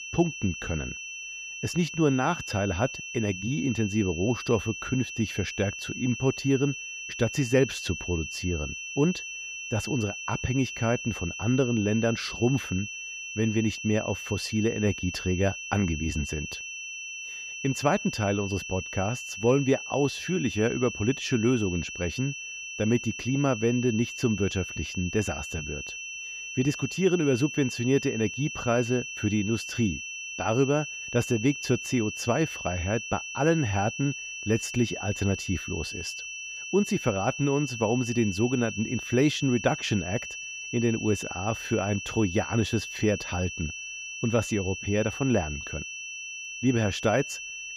punkten können, es nicht nur Nachteil hat, energieintensive Rohstoffe künftig verstärkt zu importieren, statt sie selbst zu produzieren, und dass unsere Abhängigkeiten von anderen Ländern schrumpfen, wenn wir nicht mehr auf fossile Energieträger angewiesen sind. Im zweiten Teil unseres Podcasts wollen wir ausführlicher über politische Lösungen sprechen, damit die Klimawende nicht zum wirtschaftlichen Desaster wird. Wir diskutieren über subventionierte Energiepreise für die Industrie, darüber, dass der Weg zur CO2-Freiheit bei allen Härten letztlich alternativlos ist. Und Sie verraten uns, warum Sie den sogenannten Inflation Reduction Act in den USA für ein trojanisches Pferd halten und was die Europäer davon lernen können. Lieber Herr Steitz,